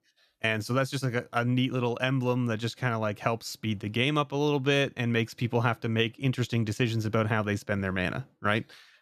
and so that's just like a, a neat little emblem that just kind of like helps speed the game up a little bit and makes people have to make interesting decisions about how they spend their mana, right?